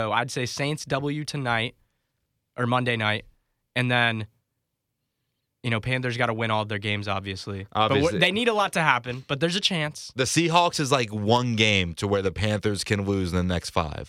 i'd say saints w tonight or monday night and then you know panthers gotta win all of their games obviously, obviously. But w- they need a lot to happen but there's a chance the seahawks is like one game to where the panthers can lose in the next